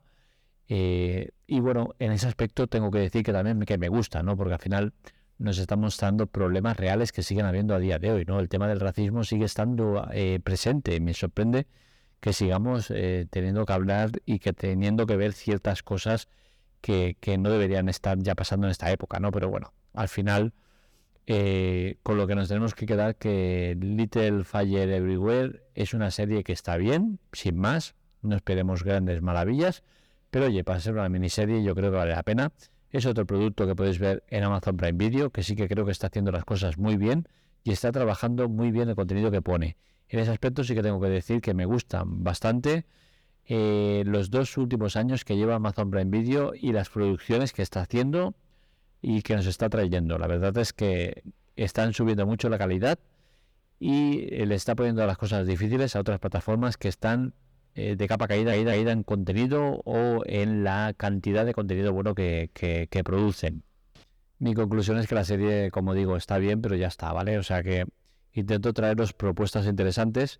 Eh, y bueno, en ese aspecto tengo que decir que también que me gusta, ¿no? porque al final nos está mostrando problemas reales que siguen habiendo a día de hoy. no El tema del racismo sigue estando eh, presente, me sorprende que sigamos eh, teniendo que hablar y que teniendo que ver ciertas cosas que, que no deberían estar ya pasando en esta época, ¿no? Pero bueno, al final, eh, con lo que nos tenemos que quedar, que Little Fire Everywhere es una serie que está bien, sin más. No esperemos grandes maravillas. Pero oye, para ser una miniserie yo creo que vale la pena. Es otro producto que podéis ver en Amazon Prime Video, que sí que creo que está haciendo las cosas muy bien y está trabajando muy bien el contenido que pone. En ese aspecto, sí que tengo que decir que me gustan bastante eh, los dos últimos años que lleva Mazombra en Video y las producciones que está haciendo y que nos está trayendo. La verdad es que están subiendo mucho la calidad y le está poniendo a las cosas difíciles a otras plataformas que están eh, de capa caída en contenido o en la cantidad de contenido bueno que, que, que producen. Mi conclusión es que la serie, como digo, está bien, pero ya está, ¿vale? O sea que. Intento traeros propuestas interesantes